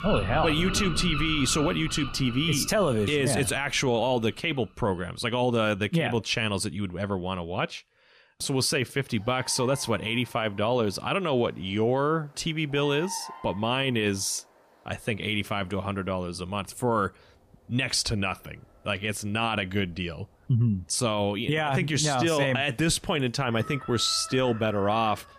Holy hell! But YouTube TV. So what? YouTube TV it's television is yeah. it's actual all the cable programs, like all the the cable yeah. channels that you would ever want to watch. So we'll say fifty bucks. So that's what eighty five dollars. I don't know what your TV bill is, but mine is I think eighty five to hundred dollars a month for next to nothing. Like it's not a good deal. Mm-hmm. So you yeah, know, I think you're no, still same. at this point in time. I think we're still better off.